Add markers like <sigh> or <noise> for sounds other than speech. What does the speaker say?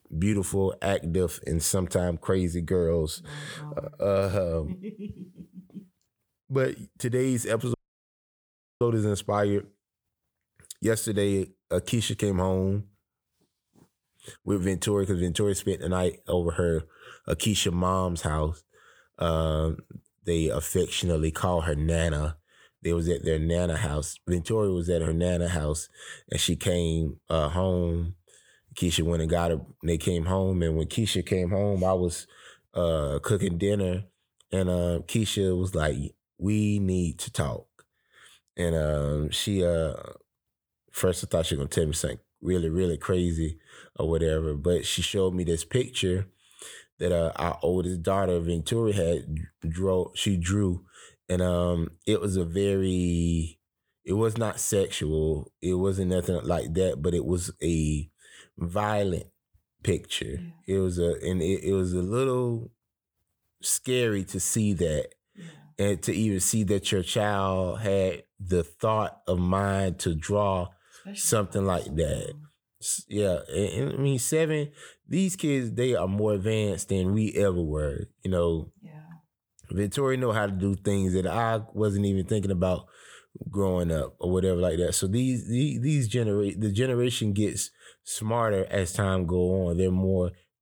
beautiful active and sometimes crazy girls wow. uh, uh, <laughs> but today's episode is inspired yesterday akisha came home with ventura because ventura spent the night over her akisha mom's house Um uh, they affectionately call her nana they was at their nana house ventura was at her nana house and she came uh, home Keisha went and got her, and they came home. And when Keisha came home, I was uh, cooking dinner, and uh, Keisha was like, We need to talk. And um, she, uh, first I thought she was going to tell me something really, really crazy or whatever, but she showed me this picture that uh, our oldest daughter, Venturi, had drew. She drew, and um, it was a very, it was not sexual, it wasn't nothing like that, but it was a, violent picture yeah. it was a and it, it was a little scary to see that yeah. and to even see that your child had the thought of mind to draw Especially something possible. like that yeah and, and, i mean seven these kids they are more advanced than we ever were you know yeah victoria know how to do things that i wasn't even thinking about growing up or whatever like that so these these, these generate the generation gets smarter as time go on they're more